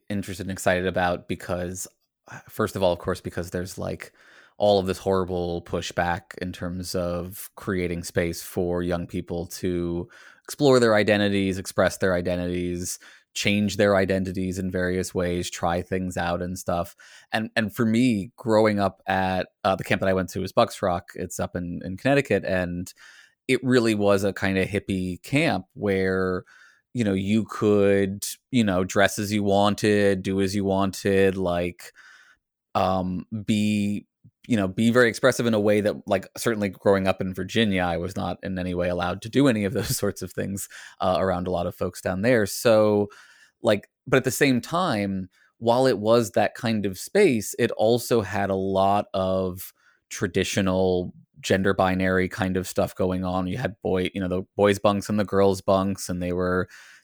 interested and excited about because, first of all, of course, because there's like all of this horrible pushback in terms of creating space for young people to. Explore their identities, express their identities, change their identities in various ways, try things out and stuff. And and for me, growing up at uh, the camp that I went to was Bucks Rock. It's up in in Connecticut, and it really was a kind of hippie camp where you know you could you know dress as you wanted, do as you wanted, like um, be. You know, be very expressive in a way that, like, certainly growing up in Virginia, I was not in any way allowed to do any of those sorts of things uh, around a lot of folks down there. So, like, but at the same time, while it was that kind of space, it also had a lot of traditional gender binary kind of stuff going on. You had boy, you know, the boys' bunks and the girls' bunks, and they were,